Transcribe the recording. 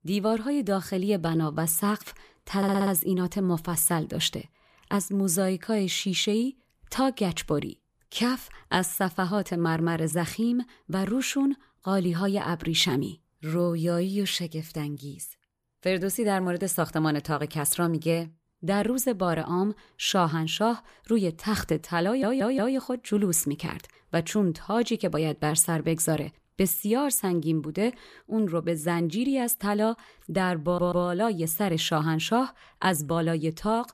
دیوارهای داخلی بنا و سقف تزئینات مفصل داشته از موزایکای شیشهی تا گچبری کف از صفحات مرمر زخیم و روشون قالیهای ابریشمی رویایی و شگفتانگیز فردوسی در مورد ساختمان تاق کسرا میگه در روز بار عام شاهنشاه روی تخت طلای خود جلوس میکرد و چون تاجی که باید بر سر بگذاره بسیار سنگین بوده اون رو به زنجیری از طلا در بالای سر شاهنشاه از بالای تاق